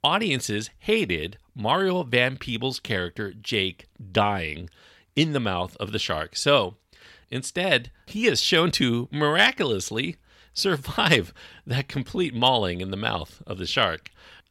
audiences hated mario van peebles' character jake dying in the mouth of the shark so instead he is shown to miraculously survive that complete mauling in the mouth of the shark